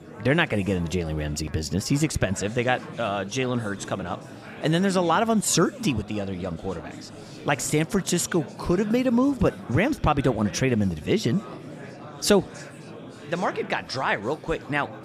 they're not going to get in the Jalen Ramsey business. He's expensive. They got uh, Jalen Hurts coming up, and then there's a lot of uncertainty with the other young quarterbacks. Like San Francisco could have made a move, but Rams probably don't want to trade him in the division. So the market got dry real quick. Now